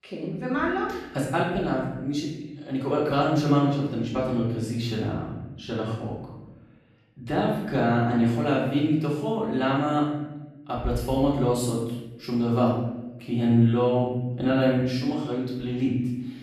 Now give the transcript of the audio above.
כן ומה לא. אז על פניו, ש... קראנו, קרא, קרא, שמענו עכשיו את המשפט המרכזי של, ה... של החוק. דווקא אני יכול להבין מתוכו למה הפלטפורמות לא עושות שום דבר, כי הן לא, אין עליהן שום אחריות פלילית.